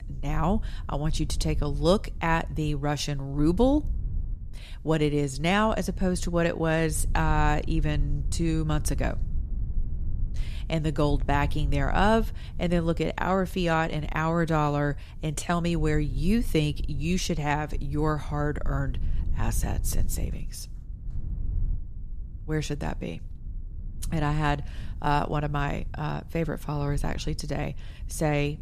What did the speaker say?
now. I want you to take a look at the Russian ruble, what it is now as opposed to what it was, uh, even two months ago. And the gold backing thereof, and then look at our fiat and our dollar, and tell me where you think you should have your hard-earned assets and savings. Where should that be? And I had uh, one of my uh, favorite followers actually today say,